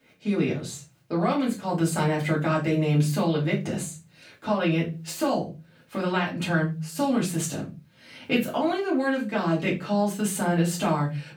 Helios, the Romans called the sun after a god they named Sol Invictus, calling it Sol for the Latin term solar system. It's only the word of God that calls the sun a star,